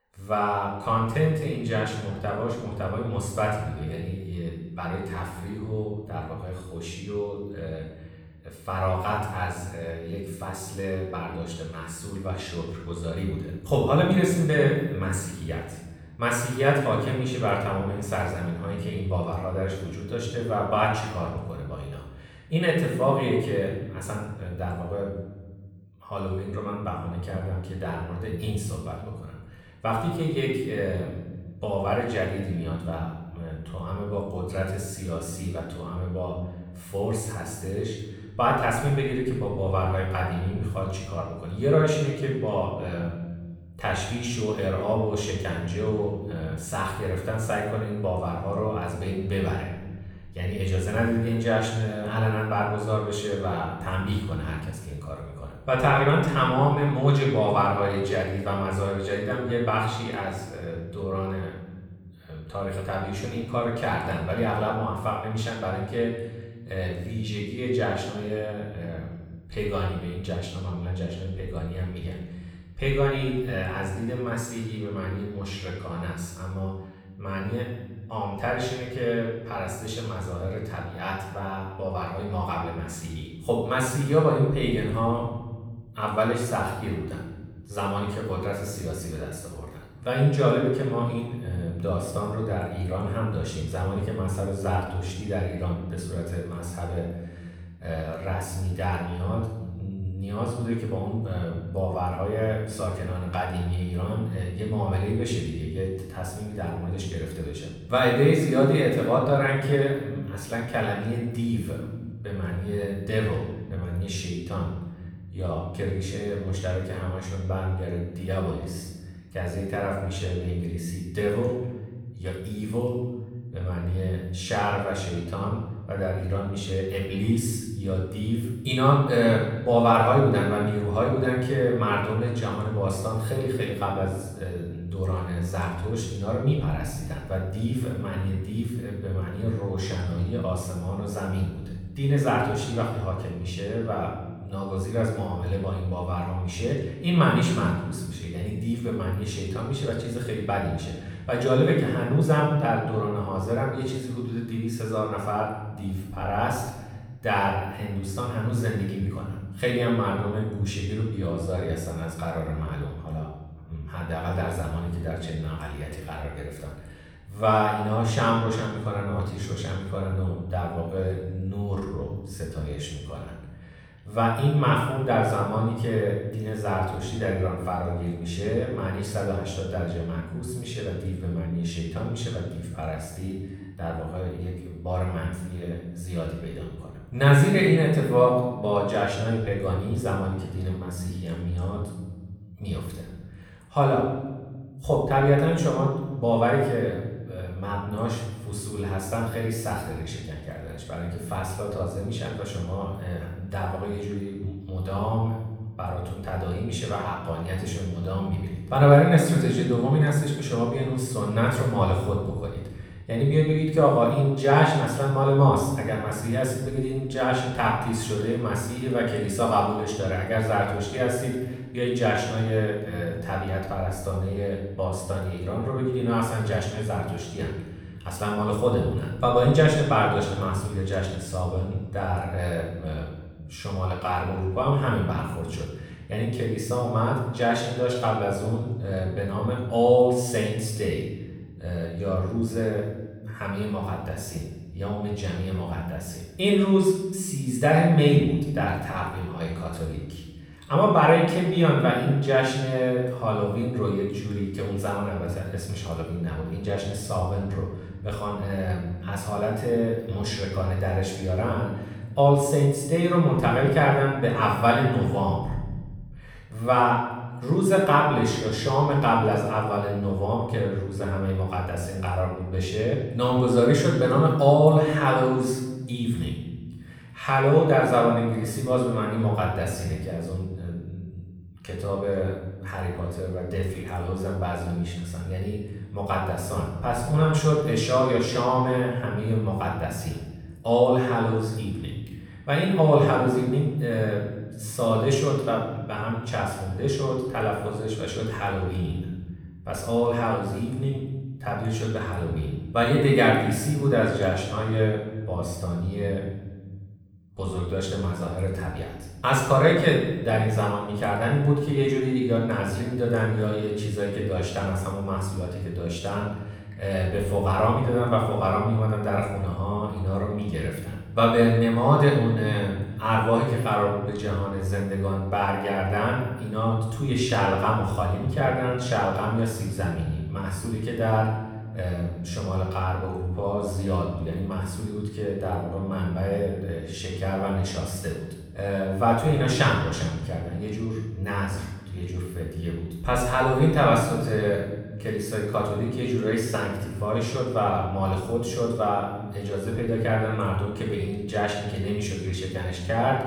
و کانتنت این جشن محتواش محتوای مثبتی بوده یعنی برای تفریح و در واقع خوشی و فراغت از یک فصل برداشت محصول و شکرگزاری بوده خب حالا میرسیم به مسیحیت مسیحیت حاکم میشه بر تمام این سرزمین هایی که این باورها درش وجود داشته و بعد چی کار بکنه با اینا این اتفاقیه که اصلا در واقع هالووین رو من بهانه کردم که در مورد این صحبت بکنم وقتی که یک باور جدیدی میاد و توامه با قدرت سیاسی و توامه با فورس هستش باید تصمیم بگیره که با باورهای قدیمی میخواد چی کار بکنه یه راهش اینه که با تشویش و ارعاب و شکنجه و سخت گرفتن سعی کنه این باورها رو از بین ببره یعنی اجازه نده دیگه این جشن برگزار بشه و تنبیه کنه هر کس که این رو میکنه و تقریبا تمام موج باورهای جدید و مذاهب جدید هم یه بخشی از دوران تاریخ طبیعیشون این کارو کردن ولی اغلب موفق نمیشن برای اینکه ویژگی جشنهای پگانی به این جشنها معمولا جشنهای پگانی هم میگن پگانی از دید مسیحی به معنی مشرکانه است اما معنی عامترش اینه که پرستش مظاهر طبیعت و باورهای ماقبل مسیحی خب مسیحی ها با این پیگن ها اولش سختگیر بودن زمانی که قدرت سیاسی به دست آوردن و این جالبه که ما این داستان رو در ایران هم داشتیم زمانی که مذهب زرتشتی در ایران به صورت مذهب رسمی درمیاد نیاز بوده که با اون باورهای ساکنان قدیمی ایران یه معاملهی بشه دیگه یه تصمیمی در موردش گرفته بشه و عده زیادی اعتقاد دارن که اصلا کلمه دیو به معنی دیول به معنی شیطان یا که ریشه مشترک همشون برمیگره دیابولیس که از یک طرف میشه به انگلیسی دیول یا ایول به معنی شر و شیطان و در ایران میشه ابلیس یا دیو اینا باورهایی بودن و نیروهایی بودن که مردم جهان باستان خیلی خیلی قبل از دوران زرتشت اینا رو میپرستیدن و دیو معنی دیو به معنی روشنایی آسمان و زمین بوده دین زرتشتی وقتی حاکم میشه و ناگزیر از معامله با این باورها میشه این معنیش معکوس میشه یعنی دیو به معنی شیطان میشه و چیز خیلی بدی میشه و جالبه که هنوزم در دوران حاضرم یه چیزی حدود دیویس هزار نفر دیو پرست در هندوستان هنوز زندگی میکنن خیلی هم مردم گوشگی رو بیازاری هستن از قرار معلوم حالا حداقل در زمانی که در چنین اقلیتی قرار گرفتن و اینا شم روشن میکنن و آتیش روشن میکنن و در واقع نور رو ستایش میکنن و این مفهوم در زمانی که دین زرتشتی در ایران فراگیر میشه معنیش 180 درجه معکوس میشه و دیو به معنی شیطان میشه و دیو پرستی در واقع یک بار منفی زیادی پیدا میکنه نظیر این اتفاق با جشنای پگانی زمانی که دین مسیحی هم میاد میفته حالا خب طبیعتا شما باوری که مبناش فصول هستم خیلی سخت ریشکن کردنش برای اینکه فصل ها تازه میشن و شما در واقع یه جوری مدام براتون تدایی میشه و حقانیتش و مدام میبینید بنابراین استراتژی دوم این هستش که شما بیان اون سنت رو مال خود بکنید یعنی بیاد بگید که آقا این جشن اصلا مال ماست اگر مسیحی هستید بگید این جشن تقدیس شده مسیحی و کلیسا قبولش داره اگر زرتشتی هستید بیاید جشنای طبیعت پرستانه باستانی ایران رو بگید اینا اصلا جشنای زرتشتی هن. اصلا مال خودمونن و با این جشن برداشت محصول یا جشن ساون در شمال غرب اروپا هم همین برخورد شد یعنی کلیسا اومد جشنی داشت قبل از اون به نام All Saints Day یا روز همه مقدسین یا یوم جمعی مقدسین این روز 13 می بود در تقویم های کاتولیک اما برای اینکه بیان و این جشن هالووین رو یک جوری که اون زمان البته اسمش هالووین نبود این جشن سابن رو بخوان از حالت مشرکان درش بیارن All Saints Day رو منتقل کردن به اول نوامبر و روز قبلش یا شام قبل از اول نوامبر که روز همه مقدسین قرار بود بشه نامگذاری شد به نام All Hallows Evening هلو در زبان انگلیسی باز به معنی مقدسینه که از اون کتاب هری پاتر و دثلی هلوز هم بعضی هم میشنسن. یعنی مقدسان پس اونم شد اشا یا شام همه مقدسین All Hallows Evening و این All Hallows Evening ساده شد و به هم چسبونده شد تلفظش و شد هالووین پس All Hallows Evening تبدیل شد به هالووین و یه دگردیسی بود از جشنهای باستانی بزرگداشت مظاهر طبیعت از کارهایی که در این زمان میکردن این بود که یه جوری یا نظری میدادن یا یه چیزایی که داشتن از همون محصولاتی که داشتن به فقرا میدادن و فقرا میومدن در خونه ها اینا رو میگرفتن و به نماد اون ارواحی که قرار بود به جهان زندگان برگردن اینا توی شلقم و خالی میکردن شلقم یا سیب زمینی محصولی که در شمال غرب اروپا زیاد بود یعنی محصولی بود که در واقع منبع شکر و نشاسته بود و توی اینا شم روشن میکردن یه جور نظر بود یه جور فدیه بود پس هلووین توسط کلیسای کاتولیک یه جورایی سانکتیفای شد و مال خود شد و اجازه پیدا کردن مردم که به این جشنی که نمیشد ریشه کنش کرد